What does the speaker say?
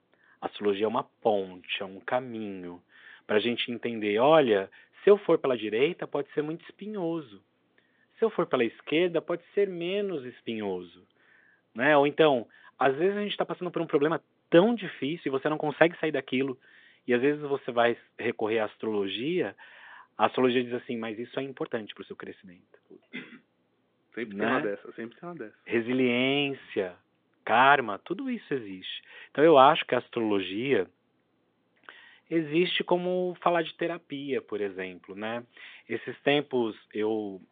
A astrologia é uma ponte, é um caminho. Para a gente entender, olha, se eu for pela direita, pode ser muito espinhoso. Se eu for pela esquerda, pode ser menos espinhoso. Né? Ou então, às vezes a gente está passando por um problema Tão difícil e você não consegue sair daquilo. E às vezes você vai recorrer à astrologia. A astrologia diz assim, mas isso é importante para o seu crescimento. Sempre né? tem uma dessa, sempre tem uma dessa. Resiliência, karma tudo isso existe. Então eu acho que a astrologia existe como falar de terapia, por exemplo. Né? Esses tempos eu,